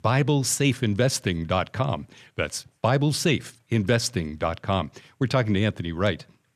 BibleSafeInvesting.com. That's BibleSafeInvesting.com. We're talking to Anthony Wright.